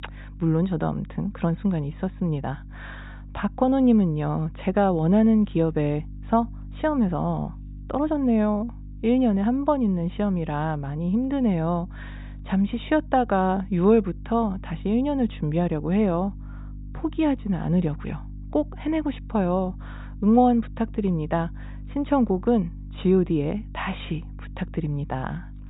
물론 저도 아무튼 그런 순간이 있었습니다. 박권호님은요, 제가 원하는 기업에서 시험에서 떨어졌네요. 1년에 한번 있는 시험이라 많이 힘드네요. 잠시 쉬었다가 6월부터 다시 1년을 준비하려고 해요. 포기하지는 않으려고요. 꼭 해내고 싶어요. 응원 부탁드립니다. 신청곡은 GOD에 다시 부탁드립니다.